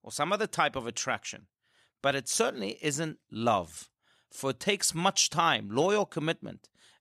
or some other type of attraction, but it certainly isn't love. For it takes much time, loyal commitment,